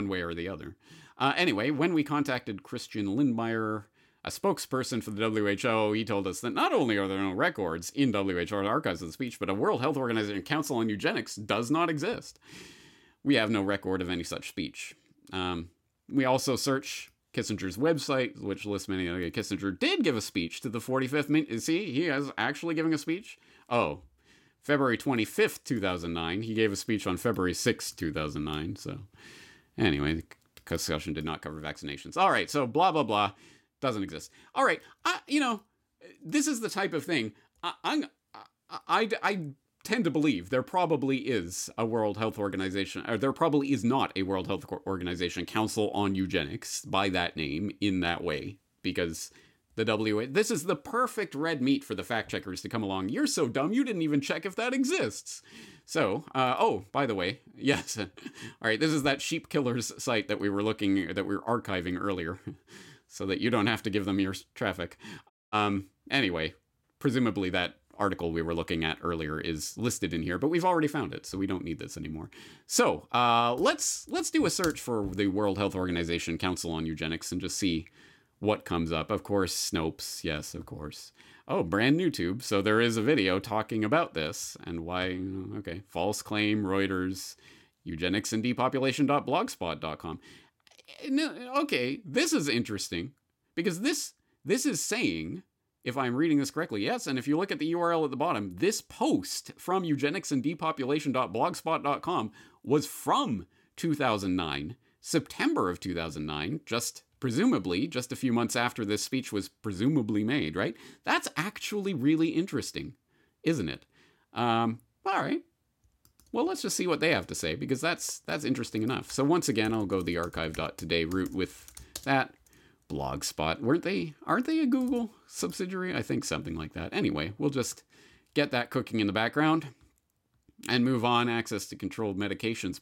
way or the other. Uh, anyway, when we contacted Christian Lindmeyer, a spokesperson for the WHO, he told us that not only are there no records in WHO archives of the speech, but a World Health Organization Council on Eugenics does not exist. We have no record of any such speech. Um, we also search Kissinger's website, which lists many. Kissinger did give a speech to the 45th. See, he is actually giving a speech. Oh, February 25th, 2009. He gave a speech on February 6th, 2009. So, anyway, the discussion did not cover vaccinations. All right, so blah, blah, blah doesn't exist. All right, I, you know, this is the type of thing I, I'm, I, I, I tend to believe there probably is a World Health Organization, or there probably is not a World Health Organization Council on Eugenics by that name in that way, because. The WA, This is the perfect red meat for the fact checkers to come along. You're so dumb. You didn't even check if that exists. So, uh, oh, by the way, yes. All right. This is that sheep killers site that we were looking that we were archiving earlier, so that you don't have to give them your s- traffic. Um, anyway, presumably that article we were looking at earlier is listed in here, but we've already found it, so we don't need this anymore. So uh, let's let's do a search for the World Health Organization Council on Eugenics and just see what comes up of course snopes yes of course oh brand new tube so there is a video talking about this and why okay false claim reuters eugenics and depopulation.blogspot.com okay this is interesting because this this is saying if i'm reading this correctly yes and if you look at the url at the bottom this post from eugenics and was from 2009 september of 2009 just presumably just a few months after this speech was presumably made right that's actually really interesting isn't it um, all right well let's just see what they have to say because that's that's interesting enough so once again i'll go the archive.today route with that blog spot weren't they aren't they a google subsidiary i think something like that anyway we'll just get that cooking in the background and move on access to controlled medications